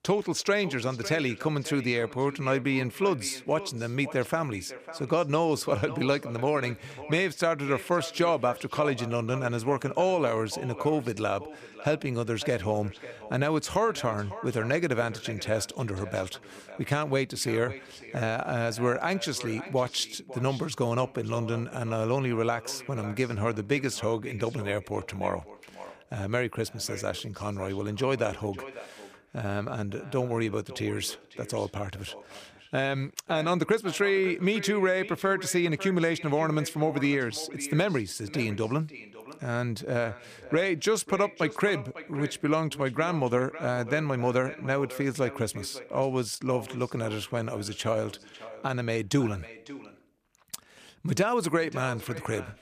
total strangers on the telly coming through the airport, and I'd be in floods watching them meet their families. So God knows what I'll be like in the morning. Maeve started her first job after college in London and is working all hours in a COVID lab, helping others get home. And now it's her turn with her negative antigen test under her belt. We can't wait to see her, uh, as we're anxiously watched the numbers going up in London. And I'll only relax when I'm giving her the biggest hug in Dublin Airport tomorrow. Uh, Merry Christmas, says Ashley Conroy. We'll enjoy that hug, um, and don't worry about the tears. That's all part of it. Um, and on the christmas tree me too ray preferred to see an accumulation of ornaments from over the years it's the memories says d in dublin and uh, ray just put up my crib which belonged to my grandmother uh, then my mother now it feels like christmas always loved looking at it when i was a child and i made doolin my dad was a great man for the crib